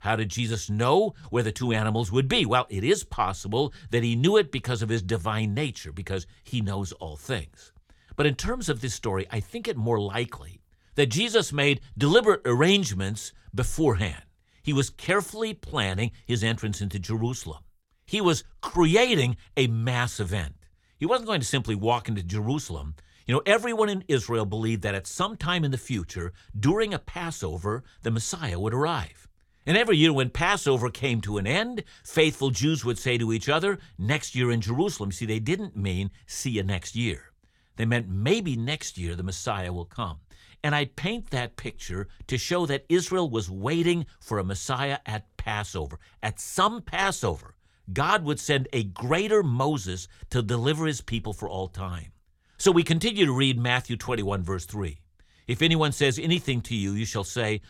how did Jesus know where the two animals would be? Well, it is possible that he knew it because of his divine nature, because he knows all things. But in terms of this story, I think it more likely that Jesus made deliberate arrangements beforehand. He was carefully planning his entrance into Jerusalem, he was creating a mass event. He wasn't going to simply walk into Jerusalem. You know, everyone in Israel believed that at some time in the future, during a Passover, the Messiah would arrive. And every year when Passover came to an end, faithful Jews would say to each other, next year in Jerusalem. See, they didn't mean see you next year, they meant maybe next year the Messiah will come. And I paint that picture to show that Israel was waiting for a Messiah at Passover. At some Passover, God would send a greater Moses to deliver his people for all time so we continue to read matthew 21 verse 3 if anyone says anything to you you shall say